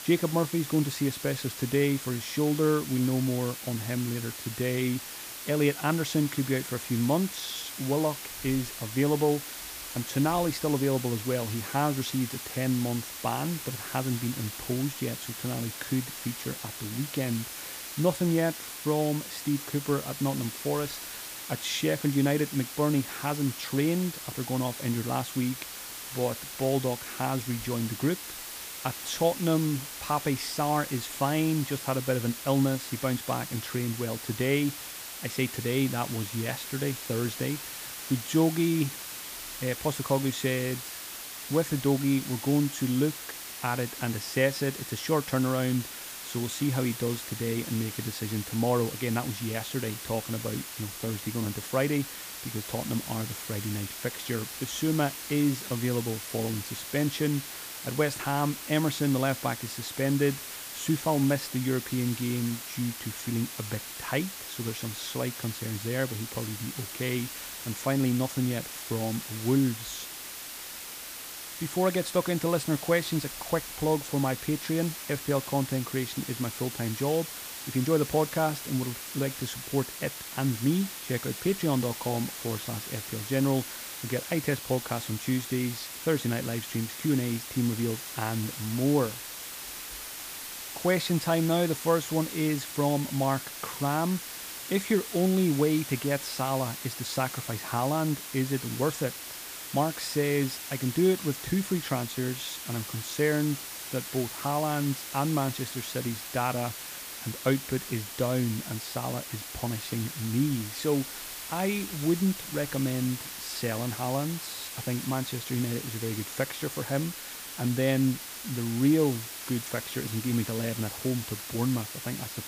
Jacob Murphy is going to see a specialist today for his shoulder. We'll know more on him later today. Elliot Anderson could be out for a few months. Willock is available. And is still available as well. He has received a 10-month ban, but it hasn't been imposed yet. So Tonali could feature at the weekend. Nothing yet from Steve Cooper at Nottingham Forest. At Sheffield United, McBurney hasn't trained after going off injured last week, but Baldock has rejoined the group. At Tottenham, Pape Sar is fine. Just had a bit of an illness. He bounced back and trained well today. I say today, that was yesterday, Thursday. Ujogi. Uh, Postecoglou said, "With a doggy, we're going to look." At it and assess it. It's a short turnaround, so we'll see how he does today and make a decision tomorrow. Again, that was yesterday, talking about you know Thursday going into Friday because Tottenham are the Friday night fixture. Basuma is available following suspension. At West Ham, Emerson, the left back, is suspended. Soufal missed the European game due to feeling a bit tight. So there's some slight concerns there, but he'll probably be okay. And finally, nothing yet from Wolves. Before I get stuck into listener questions, a quick plug for my Patreon. FPL content creation is my full time job. If you enjoy the podcast and would like to support it and me, check out patreon.com forward slash FPL General. You'll get iTest podcasts on Tuesdays, Thursday night live streams, Q&As, team reveals, and more. Question time now. The first one is from Mark Cram. If your only way to get Salah is to sacrifice Haaland, is it worth it? Mark says, I can do it with two free transfers, and I'm concerned that both Haaland's and Manchester City's data and output is down, and Salah is punishing me. So I wouldn't recommend selling Haaland's. I think Manchester United is a very good fixture for him. And then the real Good fixture is in game week 11 at home to Bournemouth. I think that's the